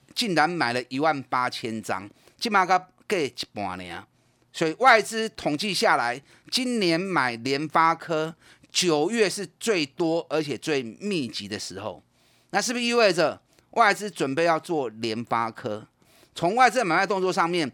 竟然买了一万八千张，起码个盖一半所以外资统计下来，今年买联发科九月是最多而且最密集的时候。那是不是意味着外资准备要做联发科？从外资买卖动作上面